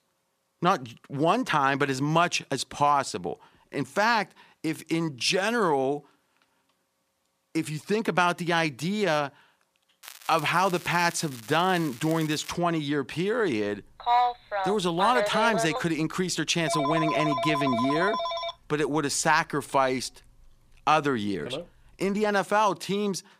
Not one time, but as much as possible. In fact, if in general, if you think about the idea of how the Pats have done during this 20 year period, there was a lot of times they could increase their chance of winning any given year. But it would have sacrificed other years. In the NFL, teams